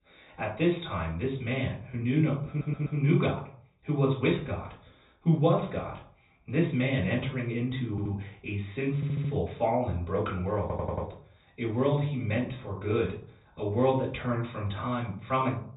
At this time, this man who knew, no, who knew God, who was with God, who was God, this man entering into a sinful, fallen, broken world. A world he meant for good, a world that turned from time from